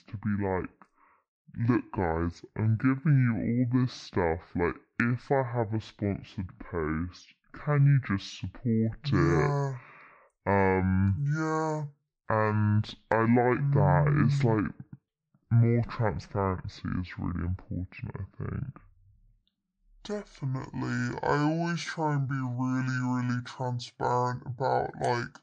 to be like, look guys, I'm giving you all this stuff. Like if I have a sponsored post, can you just support yeah. it? Um, yeah and i like that mm. it's like more transparency is really important i think definitely i always try and be really really transparent about